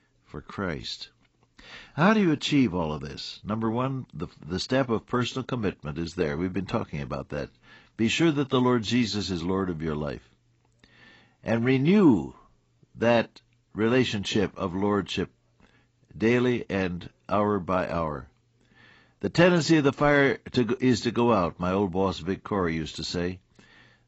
for Christ. How do you achieve all of this? Number one, the the step of personal commitment is there. We've been talking about that. Be sure that the Lord Jesus is Lord of your life, and renew that relationship of lordship daily and hour by hour. The tendency of the fire to, is to go out. My old boss Vic Corey used to say.